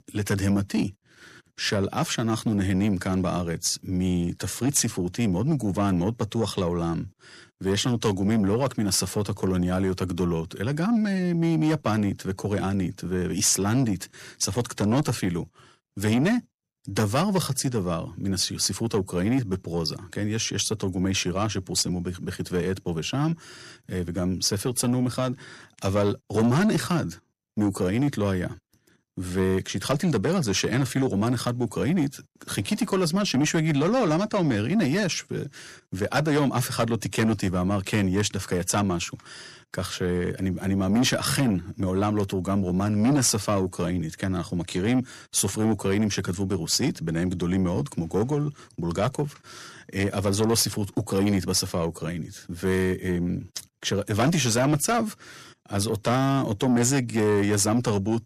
לתדהמתי שעל אף שאנחנו נהנים כאן בארץ מתפריט ספרותי מאוד מגוון, מאוד פתוח לעולם, ויש לנו תרגומים לא רק מן השפות הקולוניאליות הגדולות, אלא גם מ- מ- מיפנית וקוריאנית ו- ואיסלנדית, שפות קטנות אפילו, והנה... דבר וחצי דבר מן הספרות האוקראינית בפרוזה, כן? יש קצת תרגומי שירה שפורסמו בכתבי עת פה ושם, וגם ספר צנום אחד, אבל רומן אחד מאוקראינית לא היה. וכשהתחלתי לדבר על זה שאין אפילו רומן אחד באוקראינית, חיכיתי כל הזמן שמישהו יגיד, לא, לא, למה אתה אומר? הנה, יש. ו, ועד היום אף אחד לא תיקן אותי ואמר, כן, יש, דווקא יצא משהו. כך שאני מאמין שאכן מעולם לא תורגם רומן מן השפה האוקראינית. כן, אנחנו מכירים סופרים אוקראינים שכתבו ברוסית, ביניהם גדולים מאוד, כמו גוגול, בולגקוב, אבל זו לא ספרות אוקראינית בשפה האוקראינית. וכשהבנתי שזה המצב... אז אותה, אותו מזג יזם